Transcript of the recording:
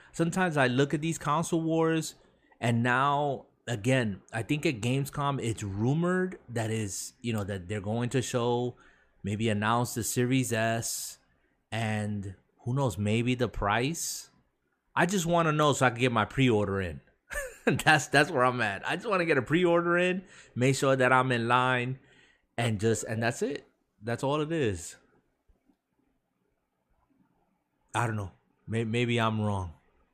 sometimes I look at these console wars and now again, I think at Gamescom it's rumored that is, you know, that they're going to show maybe announce the Series S and who knows, maybe the price. I just want to know so I can get my pre-order in. that's that's where I'm at. I just want to get a pre-order in, make sure that I'm in line and just and that's it. That's all it is. I don't know, maybe, maybe I'm wrong,